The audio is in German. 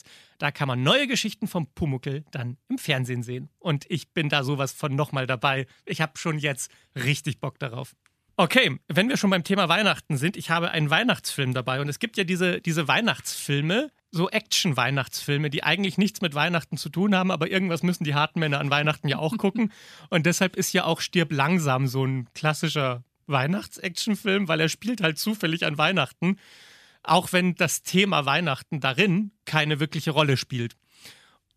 da kann man neue Geschichten vom Pumuckel dann im Fernsehen sehen. Und ich bin da sowas von nochmal dabei. Ich habe schon jetzt richtig Bock darauf. Okay, wenn wir schon beim Thema Weihnachten sind, ich habe einen Weihnachtsfilm dabei. Und es gibt ja diese, diese Weihnachtsfilme, so Action-Weihnachtsfilme, die eigentlich nichts mit Weihnachten zu tun haben, aber irgendwas müssen die harten Männer an Weihnachten ja auch gucken. Und deshalb ist ja auch Stirb langsam so ein klassischer weihnachts action weil er spielt halt zufällig an Weihnachten, auch wenn das Thema Weihnachten darin keine wirkliche Rolle spielt.